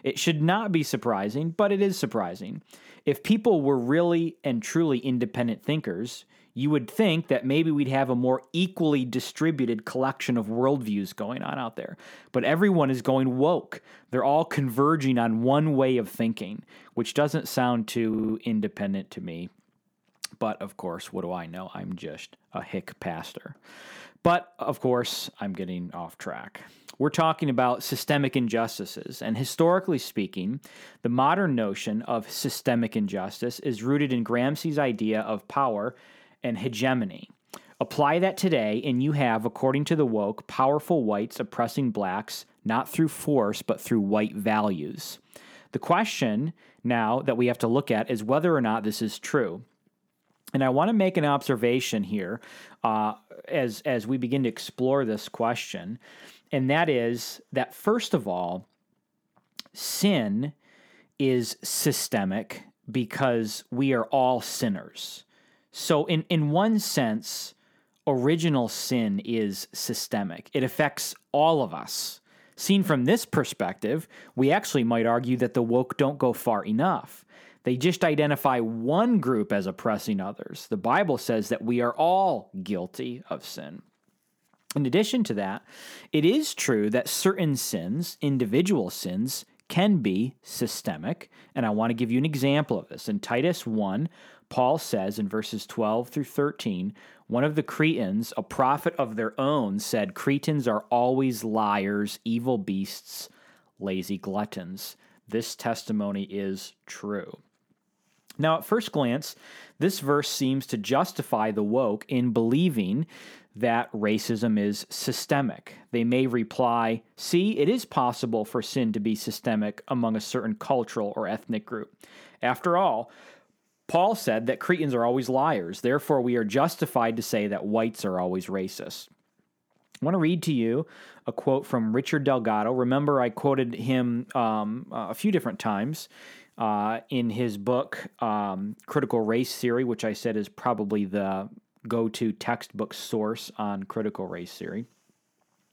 It should not be surprising, but it is surprising if people were really and truly independent thinkers you would think that maybe we'd have a more equally distributed collection of worldviews going on out there. But everyone is going woke. They're all converging on one way of thinking, which doesn't sound too independent to me. But of course, what do I know? I'm just a hick pastor. But of course, I'm getting off track. We're talking about systemic injustices. And historically speaking, the modern notion of systemic injustice is rooted in Gramsci's idea of power. And hegemony. Apply that today, and you have, according to the woke, powerful whites oppressing blacks, not through force, but through white values. The question now that we have to look at is whether or not this is true. And I want to make an observation here uh, as, as we begin to explore this question. And that is that, first of all, sin is systemic because we are all sinners. So, in, in one sense, original sin is systemic. It affects all of us. Seen from this perspective, we actually might argue that the woke don't go far enough. They just identify one group as oppressing others. The Bible says that we are all guilty of sin. In addition to that, it is true that certain sins, individual sins, can be systemic. And I want to give you an example of this. In Titus 1, Paul says in verses 12 through 13, one of the Cretans, a prophet of their own, said, Cretans are always liars, evil beasts, lazy gluttons. This testimony is true. Now, at first glance, this verse seems to justify the woke in believing. That racism is systemic. They may reply, see, it is possible for sin to be systemic among a certain cultural or ethnic group. After all, Paul said that Cretans are always liars. Therefore, we are justified to say that whites are always racist. I want to read to you a quote from Richard Delgado. Remember, I quoted him um, a few different times uh, in his book, um, Critical Race Theory, which I said is probably the go to textbook source on critical race theory.